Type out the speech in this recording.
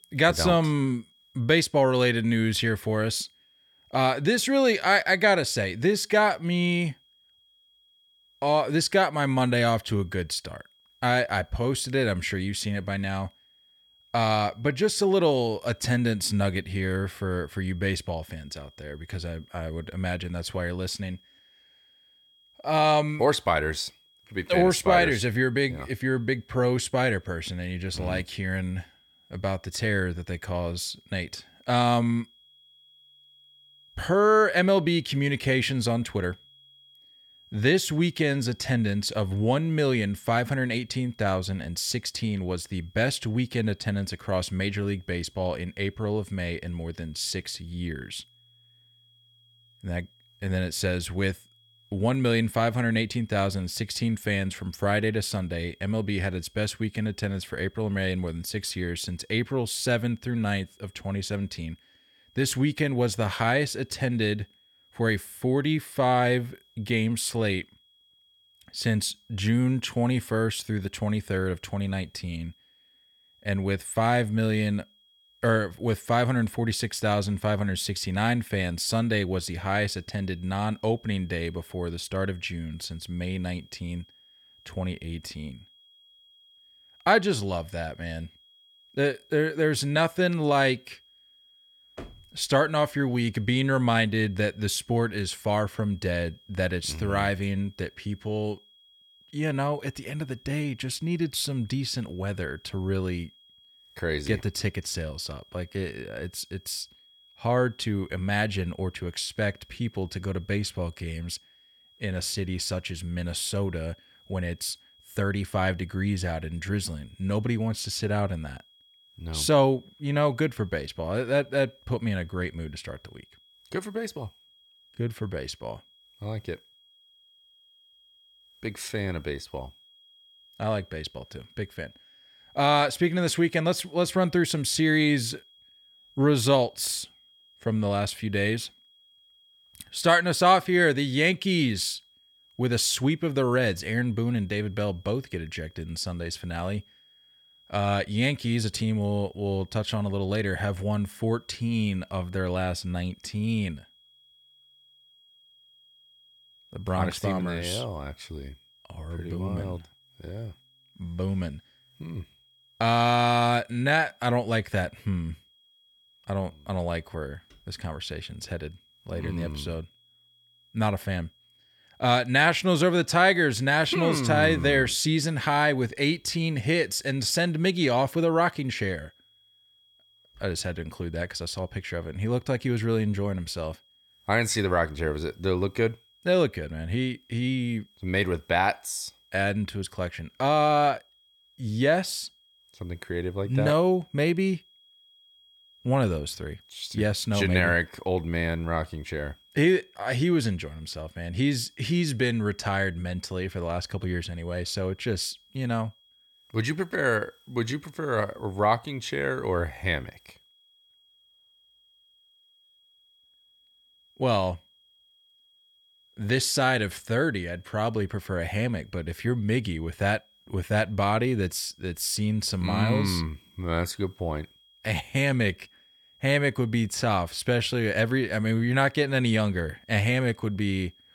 got I some don't. baseball related news here for us. Uh, this really, I I gotta say, this got me. Uh, this got my Monday off to a good start. I, I posted it. I'm sure you've seen it by now. Uh but just a little attendance nugget here for, for you baseball fans out there, because I, I would imagine that's why you're listening. Um or spiders. Could be or spiders if you're a big yeah. if you're a big pro spider person and you just mm-hmm. like hearing about the terror that they cause Nate. Um per MLB communications on Twitter. This weekend's attendance of 1,518,016 was the best weekend attendance across Major League Baseball in April of May in more than six years. And, that, and then it says, with 1,518,016 fans from Friday to Sunday, MLB had its best weekend attendance for April of May in more than six years since April 7th through 9th of 2017. This weekend was the highest attended for a 45 game slate since June 21st through the 23rd of 2019 and with 5 million or with 546,569 fans Sunday was the highest attended non-opening day before the start of June since May 19, 2018. I just love that, man. there's nothing like starting off your week being reminded that the sport is far from dead that it's mm-hmm. thriving that people you know at the end of the day just needed some decent weather to really crazy get the ticket sales up like it, it's it's hard to imagine or to expect people to go to baseball games in a city such as Minnesota when it's 35 degrees out and drizzling nobody wants to sit out in that no. So you know, good for baseball. That that put me in a great mood to start the week. Good for baseball. Good for baseball. I like it. Big fan of baseball. I like baseball too. Big fan. Uh, speaking of this weekend, let's let's run through some series results from the last few days. Starting us off here, the Yankees with a sweep of the Reds. Aaron Boone and David Bell both get ejected in Sunday's finale. Uh, Yankees, a team we'll we'll touch on a little later, have won fourteen of their last nineteen. The Bronx Honest Bombers the AL, actually are wild, yeah, booming. Hmm. Uh, net. Nah, I don't like that. Hmm. I don't. I don't like where this conversation is headed later hmm. in the episode. Not a fan. Uh, Nationals over the Tigers. Nationals hmm. tie their season high with 18 hits and send Miggy off with a rocking chair. I just had to include that because I saw a picture of it and he looked like he was really enjoying himself. I didn't see the rocking chair. Was it? They look good. They look good, man. He he it's made with bats. Add into his collection. Uh, yes. Something creative like that. No, maybe one of those three. Yes, generic no, generic old man rocking chair. He, uh, he was enjoying himself, man. He's he's been retired mentally for the last couple of years, anyway. So it just you know. Would you prefer Would you prefer a rocking chair or a hammock? Well, this side of thirty, I'd probably prefer a hammock. But if you're Miggy with that with that body that's that's seen some miles, mm, that's a good point. A hammock. Hammock would be tough, especially every. I mean, you're not getting any younger. A hammock would be